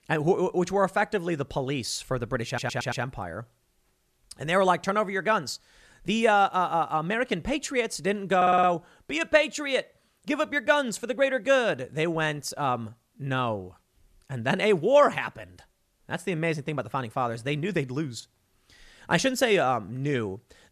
and wh- which were effectively the police for the British Empire, and they were like, turn over your guns. The uh, uh, uh, American patriots didn't go, be a patriot, give up your guns for the greater good. They went, um, no. And then a war happened. That's the amazing thing about the Founding Fathers. They knew they'd lose. I shouldn't say um, knew,